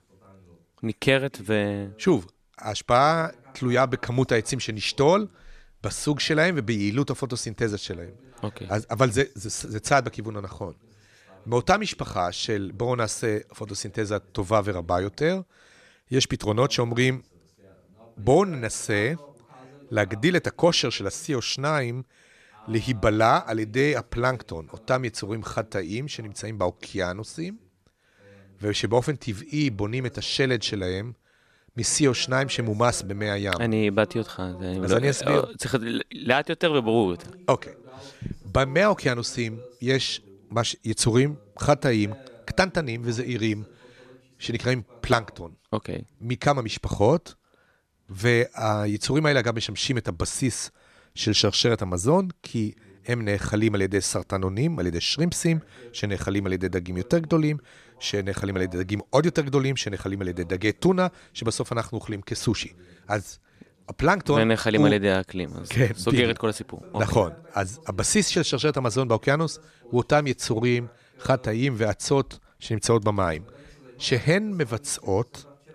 ניכרת ו... שוב, ההשפעה תלויה בכמות העצים שנשתול, בסוג שלהם וביעילות הפוטוסינתזה שלהם. Okay. אוקיי. אבל זה, זה, זה, זה צעד בכיוון הנכון. מאותה משפחה של בואו נעשה פוטוסינתזה טובה ורבה יותר, יש פתרונות שאומרים, בואו ננסה להגדיל את הכושר של ה-CO2, להיבלע על ידי הפלנקטון, אותם יצורים חד-תאיים שנמצאים באוקיינוסים, ושבאופן טבעי בונים את השלד שלהם מ-CO2 שמומס במי הים. אני איבדתי אותך, אז זה... אני אסביר. או... צריך לאט יותר וברור אותה. Okay. אוקיי. במאה האוקיינוסים יש מש... יצורים חד-תאיים, קטנטנים וזעירים, שנקראים פלנקטון. אוקיי. Okay. מכמה משפחות, והיצורים האלה אגב משמשים את הבסיס. של שרשרת המזון, כי הם נאכלים על ידי סרטנונים, על ידי שרימפסים, שנאכלים על ידי דגים יותר גדולים, שנאכלים על ידי דגים עוד יותר גדולים, שנאכלים על ידי דגי טונה, שבסוף אנחנו אוכלים כסושי. אז הפלנקטון הוא... ונאכלים על ידי האקלים, אז כן, סוגר את כל הסיפור. נכון, okay. אז הבסיס של שרשרת המזון באוקיינוס הוא אותם יצורים חד-תאיים ואצות שנמצאות במים, שהן מבצעות,